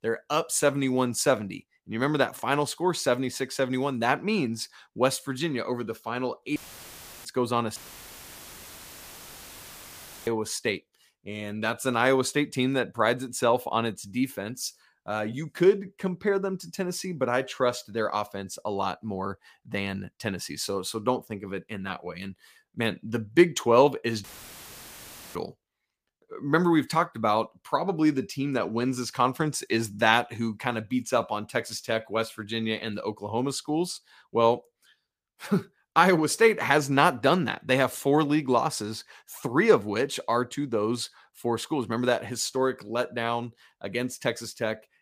They're up 71-70. And you remember that final score, 76-71. That means West Virginia over the final 89 seconds goes on a Iowa State. And that's an Iowa State team that prides itself on its defense. Uh, you could compare them to Tennessee, but I trust their offense a lot more than Tennessee. So, so don't think of it in that way. And Man, the Big 12 is brutal. Remember, we've talked about probably the team that wins this conference is that who kind of beats up on Texas Tech, West Virginia, and the Oklahoma schools. Well, Iowa State has not done that. They have four league losses, three of which are to those four schools. Remember that historic letdown against Texas Tech